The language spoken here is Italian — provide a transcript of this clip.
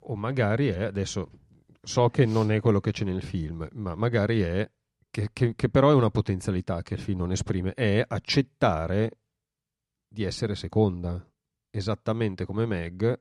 O magari è, adesso so che non è quello che c'è nel film, ma magari è, che, che, che però è una potenzialità che il film non esprime, è accettare di essere seconda, esattamente come Meg